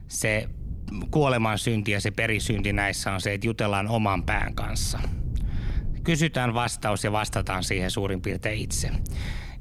se kuolemansynti ja se perisynti näissä on se, että jutellaan oman pään kanssa kysytään vastaus ja vastataan siihen suurin piirtein itse.